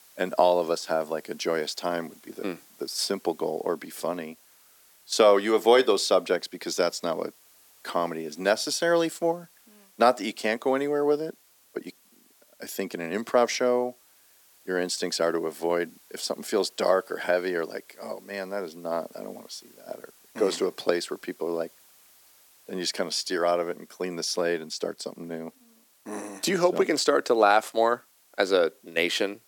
and all of us have like a joyous time would be the mm. the simple goal or be funny. So you avoid those subjects because that's not what comedy is necessarily for. Mm. Not that you can't go anywhere with it, but you I think in an improv show, your instincts are to avoid if something feels dark or heavy or like, oh man, that is not I don't want to see that or it goes mm. to a place where people are like then you just kind of steer out of it and clean the slate and start something new. Do you hope so, we can start to laugh more as a nation,